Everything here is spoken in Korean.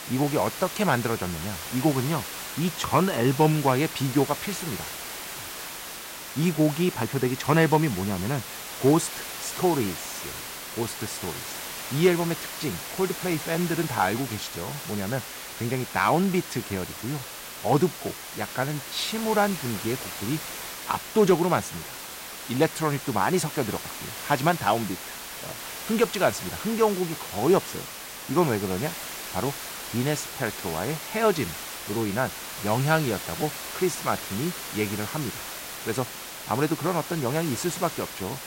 이 곡이 어떻게 만들어졌느냐 이 곡은요 이전 앨범과의 비교가 필수입니다 이 곡이 발표되기 전 앨범이 뭐냐면 은 고스트 스토리스예요. 고스트 스토리스. 이 앨범의 특징, 콜드플레이 팬들은 다 알고 계시죠. 뭐냐면 굉장히 다운비트 계열이고요. 어둡고 약간은 침울한 분위기의 곡들이 압도적으로 많습니다. 일렉트로닉도 많이 섞여 들어갔고요. 하지만 다운비트. 흥겹지가 않습니다. 흥겨운 곡이 거의 없어요. 이건 왜 그러냐? 바로 기네스 펠트로와의 헤어짐으로 인한 영향이었다고 크리스 마틴이 얘기를 합니다. 그래서 아무래도 그런 어떤 영향이 있을 수밖에 없죠. 음.